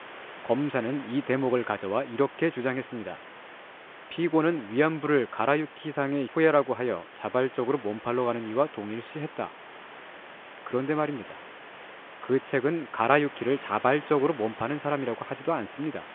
검사는 이 대목을 가져와 이렇게 주장했습니다. 피고는 위안부를 가라유키상의 후예라고 하여 자발적으로 몸 팔러 가는 이와 동일시했다. 그런데 말입니다. 그 책은 가라유키를 자발적으로 몸 파는 사람이라고 하지도 않습니다.